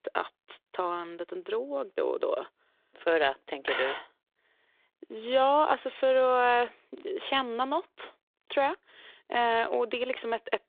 att ta en liten drog då och då. För att, tänker du? Ja, alltså för att känna något tror jag. Eh, och Det är liksom ett,